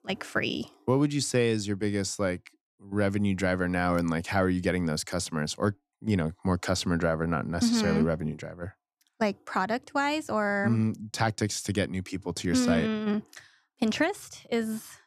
like free. What would you say is your biggest like revenue driver now? And like, how are you getting those customers or, you know, more customer driver, not necessarily mm-hmm. revenue driver? Like product wise or mm, tactics to get new people to your mm, site? Pinterest is.